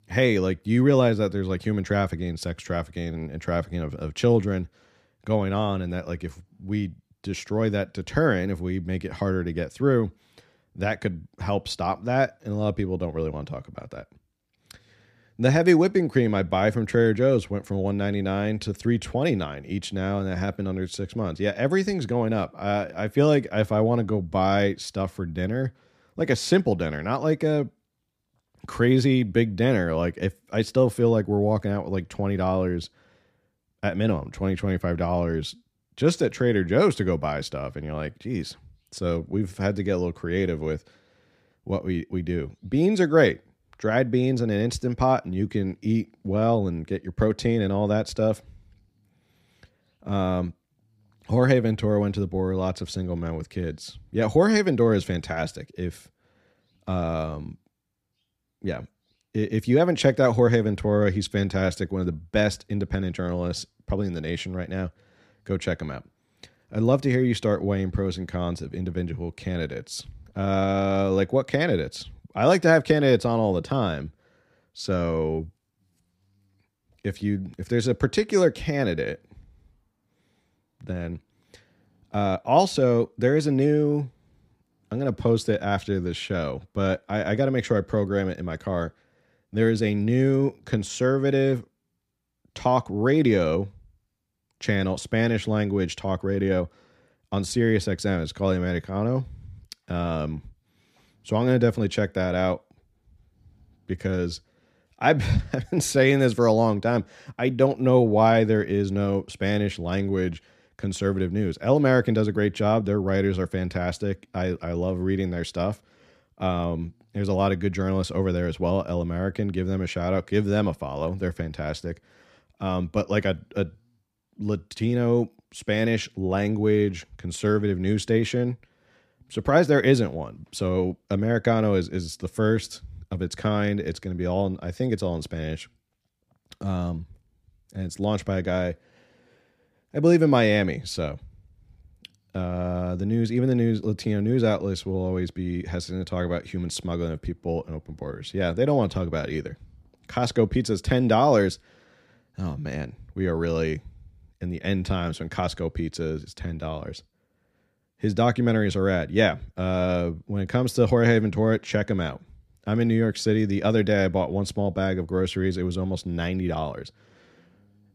hey like do you realize that there's like human trafficking sex trafficking and trafficking of, of children going on and that like if we destroy that deterrent if we make it harder to get through that could help stop that and a lot of people don't really want to talk about that the heavy whipping cream i buy from trader joe's went from 199 to 329 each now and that happened under six months yeah everything's going up I i feel like if i want to go buy stuff for dinner like a simple dinner not like a crazy big dinner like if i still feel like we're walking out with like twenty dollars at minimum twenty twenty five dollars just at trader joe's to go buy stuff and you're like geez so we've had to get a little creative with what we we do beans are great dried beans in an instant pot and you can eat well and get your protein and all that stuff um jorge ventura went to the board, lots of single men with kids yeah jorge ventura is fantastic if um yeah if you haven't checked out Jorge Ventura he's fantastic one of the best independent journalists probably in the nation right now go check him out I'd love to hear you start weighing pros and cons of individual candidates uh, like what candidates I like to have candidates on all the time so if you if there's a particular candidate then uh, also there is a new. I'm going to post it after the show, but I, I got to make sure I program it in my car. There is a new conservative talk radio channel, Spanish language talk radio on Sirius XM. It's called Americano. Um, so I'm going to definitely check that out because I've been saying this for a long time. I don't know why there is no Spanish language conservative news l-american does a great job their writers are fantastic i, I love reading their stuff um, there's a lot of good journalists over there as well El american give them a shout out give them a follow they're fantastic um, but like a, a latino spanish language conservative news station I'm surprised there isn't one so americano is is the first of its kind it's going to be all in, i think it's all in spanish um, and it's launched by a guy I believe in Miami. So, uh, the news, even the news, Latino news outlets will always be hesitant to talk about human smuggling of people and open borders. Yeah, they don't want to talk about it either. Costco pizza is ten dollars. Oh man, we are really in the end times when Costco pizza is ten dollars. His documentaries are rad. Yeah, uh, when it comes to Jorge Ventura, check them out. I'm in New York City. The other day, I bought one small bag of groceries. It was almost ninety dollars.